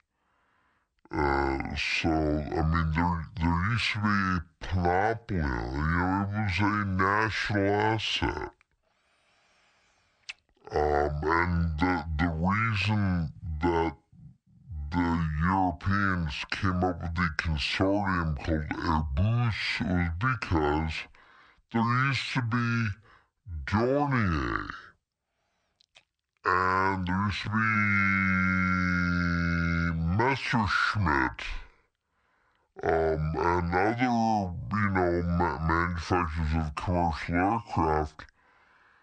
I mean, there, there used to be a panoply. You know, it was a national asset. Um, and the, the reason that the Europeans came up with the consortium called Airbus was because there used to be Dornier, and there used to be Messerschmitt, um, and other you know ma- manufacturers of commercial aircraft.